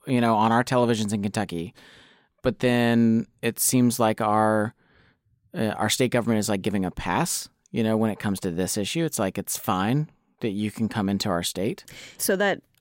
you know on our televisions in Kentucky but then it seems like our uh, our state government is like giving a pass, you know, when it comes to this issue. It's like it's fine that you can come into our state. So that